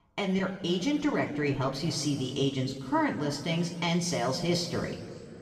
And their agent directory helps you see the agent's current listings and sales history.